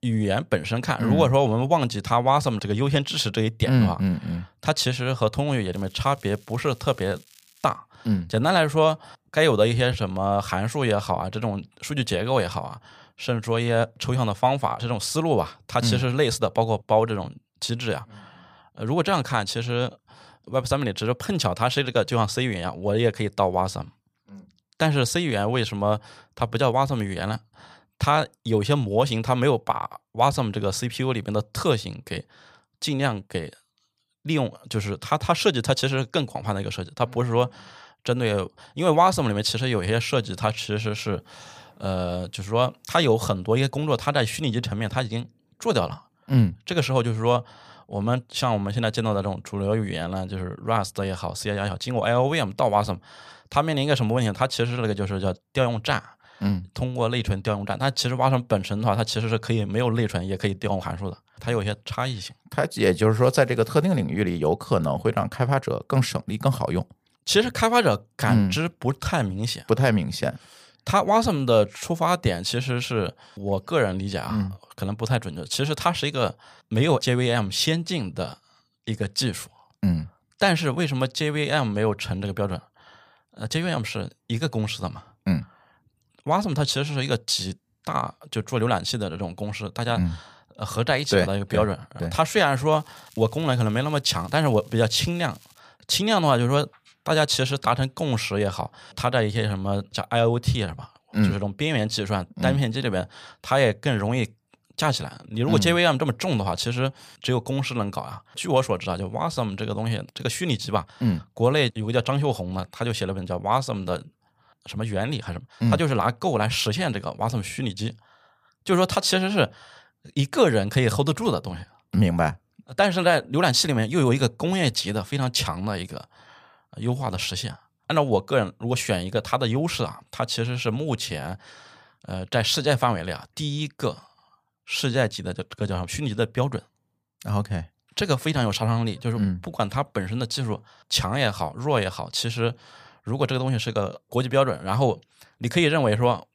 语言本身看、嗯，如果说我们忘记它 WASM 这个优先支持这一点的话，嗯嗯,嗯，它其实和通用语言里面差别不是特别大。嗯，简单来说，该有的一些什么函数也好啊，这种数据结构也好啊，甚至说一些抽象的方法这种思路吧、啊，它其实类似的、嗯，包括包这种机制呀、啊。如果这样看，其实 Web 3里只是碰巧它是这个，就像 C 语言一样，我也可以到 WASM。嗯。但是 C 语言为什么它不叫 WASM 语言呢？它有些模型它没有把 WASM 这个 CPU 里面的特性给尽量给利用，就是它它设计它其实更广泛的一个设计，它不是说针对，因为 WASM 里面其实有一些设计它其实是呃，就是说它有很多一些工作它在虚拟机层面它已经做掉了。嗯，这个时候就是说，我们像我们现在见到的这种主流语言呢，就是 Rust 也好，C 也好，经过 l o v m 到 w a s o m 它面临一个什么问题呢？它其实这个就是叫调用栈。嗯，通过内存调用栈，它其实 w a s o m 本身的话，它其实是可以没有内存也可以调用函数的。它有一些差异性，它也就是说在这个特定领域里，有可能会让开发者更省力、更好用。其实开发者感知不太明显，嗯、不太明显。它 wasm 的出发点其实是我个人理解啊、嗯，可能不太准确。其实它是一个没有 JVM 先进的一个技术。嗯。但是为什么 JVM 没有成这个标准？呃、uh,，JVM 是一个公司的嘛。嗯。Wasm 它其实是一个极大就做浏览器的这种公司，大家合在一起的、嗯、一个标准。它虽然说我功能可能没那么强，但是我比较轻量。轻量的话，就是说。大家其实达成共识也好，它在一些什么叫 I O T 是吧、嗯？就是这种边缘计算、单片机里边、嗯，它也更容易架起来。嗯、你如果 J V M 这么重的话，其实只有公司能搞啊、嗯。据我所知啊，就 Wasm 这个东西，这个虚拟机吧，嗯，国内有个叫张秀红的，他就写了一本叫 Wasm 的什么原理还是什么，嗯、他就是拿 Go 来实现这个 Wasm 虚拟机，就是说它其实是一个人可以 hold 得住的东西。明白。但是在浏览器里面又有一个工业级的非常强的一个。优化的实现，按照我个人如果选一个它的优势啊，它其实是目前，呃，在世界范围内啊，第一个世界级的这个叫什么虚拟机的标准。OK，这个非常有杀伤力，就是不管它本身的技术强也好，弱也好，其实如果这个东西是个国际标准，然后你可以认为说